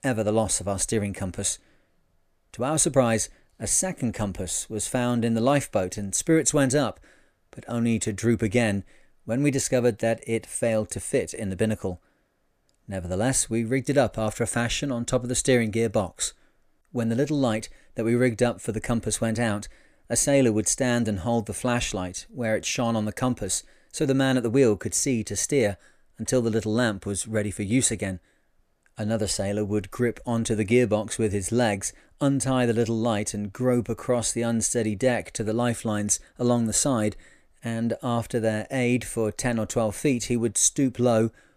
ever the loss of our steering compass. To our surprise, a second compass was found in the lifeboat, and spirits went up, but only to droop again when we discovered that it failed to fit in the binnacle. Nevertheless we rigged it up after a fashion on top of the steering gear box when the little light that we rigged up for the compass went out a sailor would stand and hold the flashlight where it shone on the compass so the man at the wheel could see to steer until the little lamp was ready for use again another sailor would grip onto the gear box with his legs untie the little light and grope across the unsteady deck to the lifelines along the side and after their aid for 10 or 12 feet he would stoop low